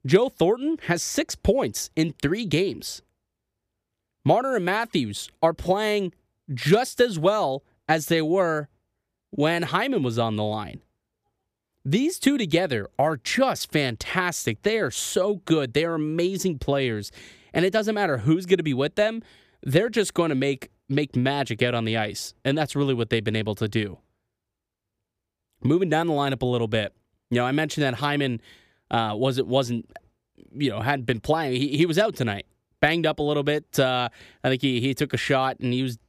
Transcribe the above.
Joe Thornton has six points in three games. Marner and Matthews are playing just as well as they were when Hyman was on the line. These two together are just fantastic. They are so good. They are amazing players. And it doesn't matter who's going to be with them, they're just going to make make magic out on the ice. And that's really what they've been able to do. Moving down the lineup a little bit, you know, I mentioned that Hyman. Uh, was it wasn't, you know, hadn't been playing? He he was out tonight, banged up a little bit. Uh, I think he, he took a shot and he was